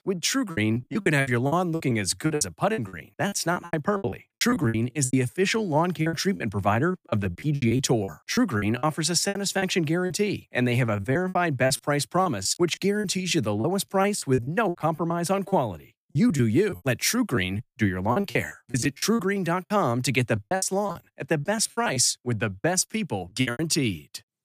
With True Green, you can have your lawn looking as good as a putting green. That's not hyperbole. True Green is the official lawn care treatment provider of the PGA Tour. True green offers a satisfaction guarantee, and they have a verified best price promise, which guarantees you the lowest price with no compromise on quality. You do you. Let True Green do your lawn care. Visit TrueGreen.com to get the best lawn at the best price with the best people guaranteed.